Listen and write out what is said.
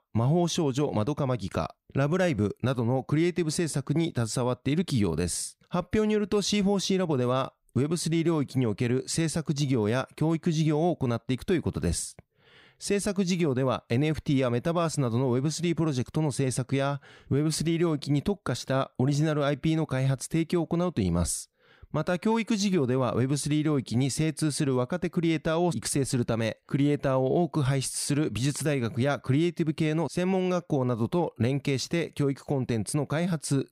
、魔法少女、窓ギカラブライブなどのクリエイティブ制作に携わっている企業です。発表によると C4C ラボでは Web3 領域における制作事業や教育事業を行っていくということです。制作事業では NFT やメタバースなどの Web3 プロジェクトの制作や Web3 領域に特化したオリジナル IP の開発提供を行うといいます。また、教育事業では Web3 領域に精通する若手クリエイターを育成するため、クリエイターを多く輩出する美術大学やクリエイティブ系の専門学校などと連携して教育コンテンツの開発